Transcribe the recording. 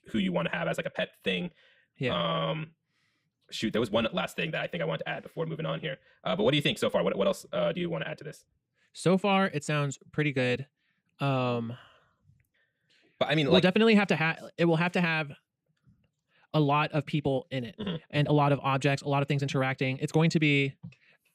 who you want to have as like a pet thing yeah um shoot there was one last thing that i think i want to add before moving on here uh but what do you think so far what what else uh do you want to add to this so far it sounds pretty good um but I mean we'll like it will definitely have to have it will have to have a lot of people in it mm-hmm. and a lot of objects, a lot of things interacting. It's going to be